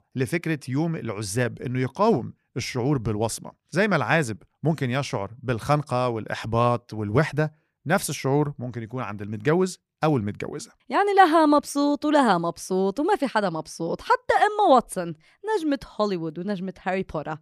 لفكرة يوم العزاب إنه يقاوم الشعور بالوصمة زي ما العازب ممكن يشعر بالخنقة والإحباط والوحدة نفس الشعور ممكن يكون عند المتجوز أول المتجوزة يعني لها مبسوط ولها مبسوط وما في حدا مبسوط حتى إما واتسون نجمة هوليوود ونجمة هاري بورا